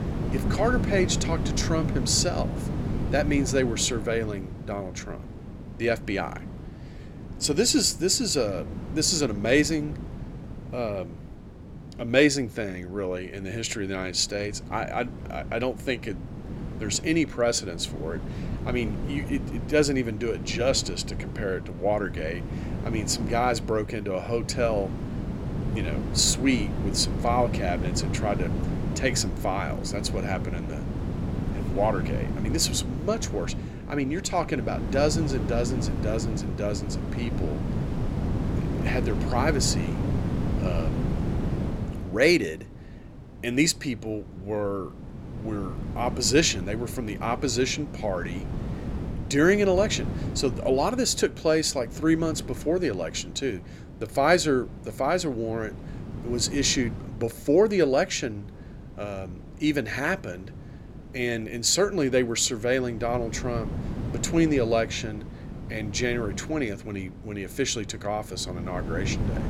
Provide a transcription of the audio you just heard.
If Carter Page talked to Trump himself, that means they were surveilling Donald Trump. The FBI. So this is this is a this is an amazing. Um, amazing thing really in the history of the united states i I, I don't think it, there's any precedence for it i mean you, it, it doesn't even do it justice to compare it to watergate i mean some guys broke into a hotel you know suite with some file cabinets and tried to take some files that's what happened in the in watergate i mean this was much worse i mean you're talking about dozens and dozens and dozens and dozens of people had their privacy um, raided and these people were were opposition they were from the opposition party during an election so a lot of this took place like three months before the election too the Pfizer the Pfizer warrant was issued before the election um, even happened and and certainly they were surveilling Donald Trump between the election and January 20th when he when he officially took office on inauguration day